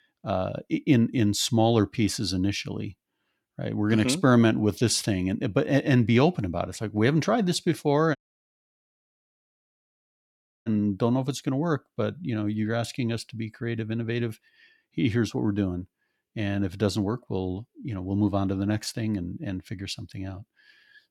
in, in smaller pieces initially, right? We're mm-hmm. gonna experiment with this thing and, but, and be open about it. It's like we haven't tried this before and don't know if it's going to work, but you know you're asking us to be creative, innovative. Here's what we're doing. And if it doesn't work, we'll you know we'll move on to the next thing and, and figure something out